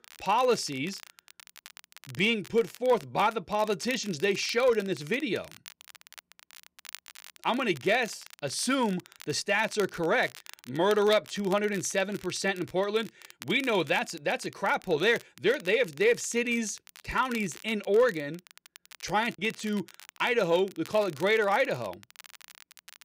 policies being put forth by the politicians they showed in this video i'm going to guess assume the stats are correct murder up 207% in portland we know that's that's a crap hole there they they have they have cities counties in oregon trying to get to Idaho they call it Greater Idaho.